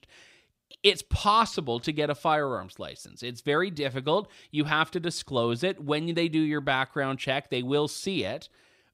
it's possible to get a firearms license it's very difficult you have to disclose it when they do your background check they will see it